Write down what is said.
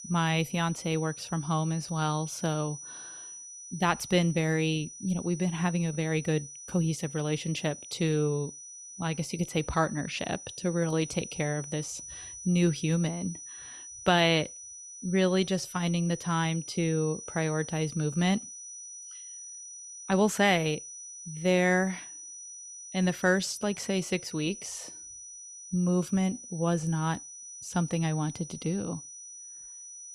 my fiance works from home as well so that's been very, you know, we've been having a very good cohesive relationship to, well, I guess you could say, partnership to really take care of this new human. But really just finding the time to prioritize movement. I will say, there in the first, like, say, six weeks, movement was not something I wanted to do.